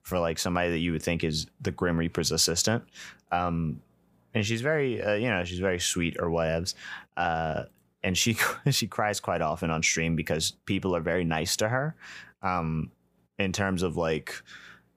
for like somebody that you would think is the grim reaper's assistant um and she's very uh, you know she's very sweet or whatever. Uh, and she she cries quite often on stream because people are very nice to her um in terms of like